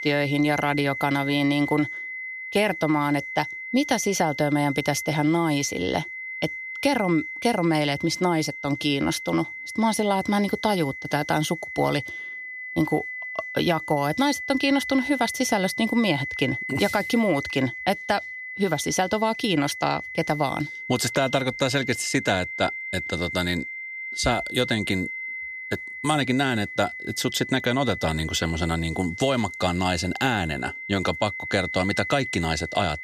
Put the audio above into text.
ja radiokanaviin niin kuin kertomaan, että mitä sisältöä meidän pitäisi tehdä naisille. Et kerro, kerro meille, että mistä naiset on kiinnostunut. Sitten mä oon sillään, että mä en niin kuin tajuutta tätä sukupuoli. Niin kuin että naiset on kiinnostunut hyvästä sisällöstä niin kuin miehetkin ja kaikki muutkin. Että hyvä sisältö vaan kiinnostaa ketä vaan. Mutta siis tämä tarkoittaa selkeästi sitä, että, että tota niin, sä jotenkin, että mä ainakin näen, että sut sitten näköjään otetaan niin semmoisena niin voimakkaan naisen äänenä, jonka pakko kertoa, mitä kaikki naiset